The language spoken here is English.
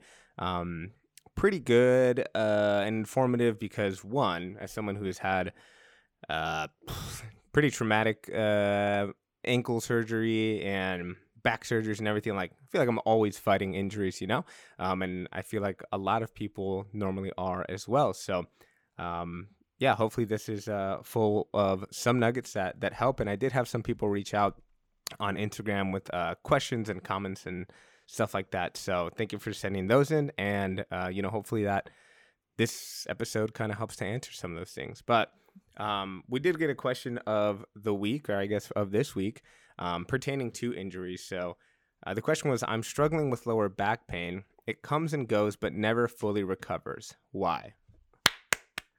um, pretty good uh, and informative because, one, as someone who has had pretty traumatic uh, ankle surgery and Back surgeries and everything. Like I feel like I'm always fighting injuries, you know. Um, and I feel like a lot of people normally are as well. So um, yeah, hopefully this is uh, full of some nuggets that that help. And I did have some people reach out on Instagram with uh, questions and comments and stuff like that. So thank you for sending those in. And uh, you know, hopefully that this episode kind of helps to answer some of those things. But um, we did get a question of the week, or I guess of this week. Um, pertaining to injuries. So uh, the question was I'm struggling with lower back pain. It comes and goes, but never fully recovers. Why?